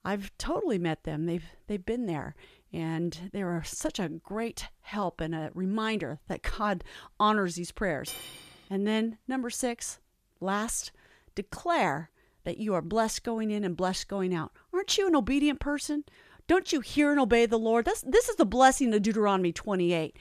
I've totally met them. They've they've been there, and they are such a great help and a reminder that God honors these prayers. And then number six, last, declare that you are blessed going in and blessed going out. Aren't you an obedient person? Don't you hear and obey the Lord? This this is the blessing of Deuteronomy 28,